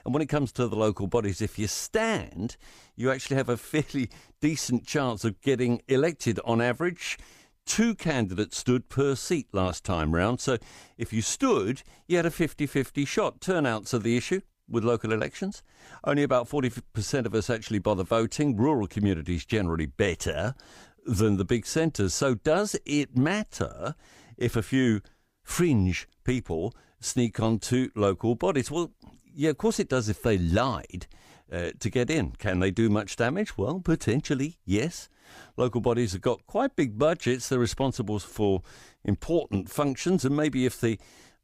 And when it comes to the local bodies, if you stand, you actually have a fairly decent chance of getting elected. On average, two candidates stood per seat last time round. So if you stood, you had a 50 50 shot. Turnouts are the issue with local elections. Only about 40% of us actually bother voting. Rural communities generally better than the big centres. So does it matter if a few fringe people sneak onto local bodies well yeah of course it does if they lied uh, to get in can they do much damage well potentially yes local bodies have got quite big budgets they're responsible for important functions and maybe if the